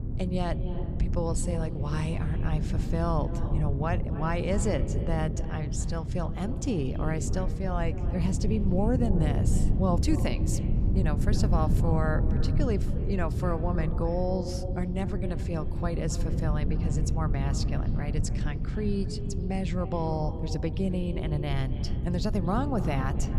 and yet People will say, like, why aren't I fulfilled? You know, what, why is it that I still feel empty or I still feel like there has to be more than this? Well, two things. You know, first of all, for particularly, you know, for a woman, goals are never going to feel quite as fulfilling because it's more masculine, right? It's concrete, it's measurable. There's a beginning and an end. And there's nothing wrong with that.